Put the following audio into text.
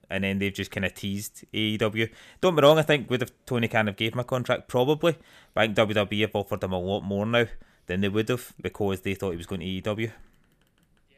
And then they've just kind of teased AEW. Don't be wrong, I think would have Tony kind of gave my contract, probably. But I think WWE have offered him a lot more now than they would have because they thought he was going to AEW.